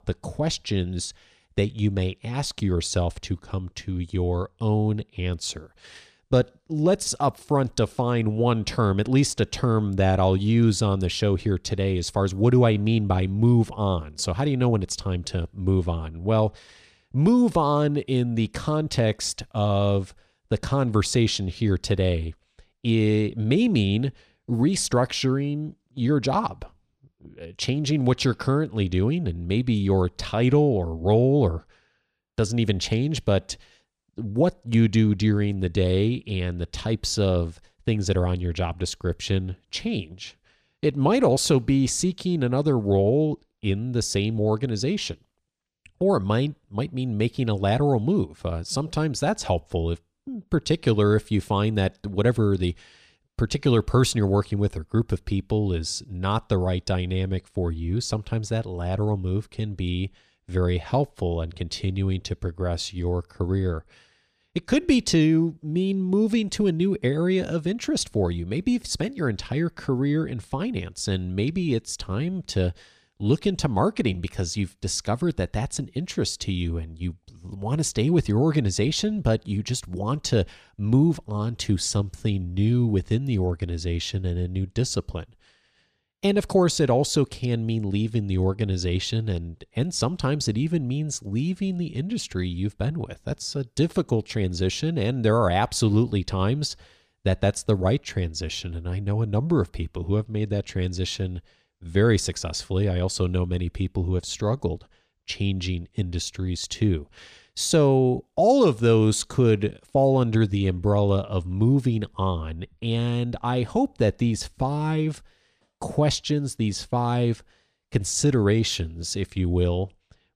the questions that you may ask yourself to come to your own answer but, let's upfront define one term, at least a term that I'll use on the show here today, as far as what do I mean by move on? So, how do you know when it's time to move on? Well, move on in the context of the conversation here today. It may mean restructuring your job, changing what you're currently doing and maybe your title or role or doesn't even change, but what you do during the day and the types of things that are on your job description change it might also be seeking another role in the same organization or it might might mean making a lateral move uh, sometimes that's helpful if in particular if you find that whatever the particular person you're working with or group of people is not the right dynamic for you sometimes that lateral move can be very helpful and continuing to progress your career. It could be to mean moving to a new area of interest for you. Maybe you've spent your entire career in finance and maybe it's time to look into marketing because you've discovered that that's an interest to you and you want to stay with your organization, but you just want to move on to something new within the organization and a new discipline. And of course, it also can mean leaving the organization. And, and sometimes it even means leaving the industry you've been with. That's a difficult transition. And there are absolutely times that that's the right transition. And I know a number of people who have made that transition very successfully. I also know many people who have struggled changing industries too. So all of those could fall under the umbrella of moving on. And I hope that these five. Questions, these five considerations, if you will,